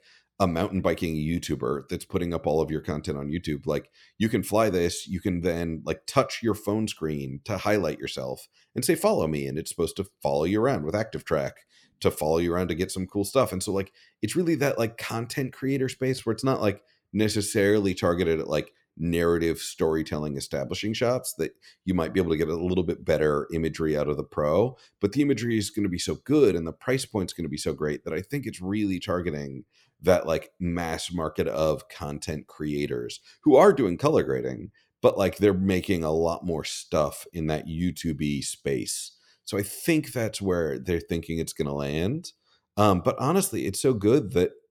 a mountain biking youtuber that's putting up all of your content on YouTube like you can fly this you can then like touch your phone screen to highlight yourself and say follow me and it's supposed to follow you around with active track to follow you around to get some cool stuff and so like it's really that like content creator space where it's not like necessarily targeted at like Narrative storytelling establishing shots that you might be able to get a little bit better imagery out of the pro, but the imagery is going to be so good and the price point is going to be so great that I think it's really targeting that like mass market of content creators who are doing color grading, but like they're making a lot more stuff in that YouTube space. So I think that's where they're thinking it's going to land. Um, but honestly, it's so good that